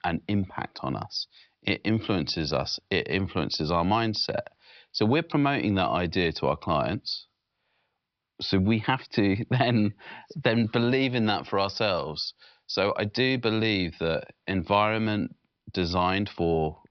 an impact on us. It influences us, it influences our mindset. So, we're promoting that idea to our clients. So, we have to then, then believe in that for ourselves. So, I do believe that environment designed for